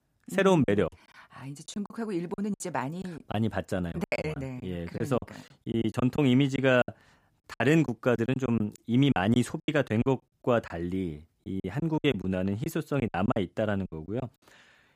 새로운 네. 매력. 아, 이제 중국하고 일본은 이제 많이 많이 봤잖아요. 네. 그 네, 네. 예. 그러니까. 그래서 이 전통 이미지가 다른 국가들은 좀 이미 많이 소비가 된 것과 달리 이 한국의 문화는 희소성이 남아 있다라는 거고요.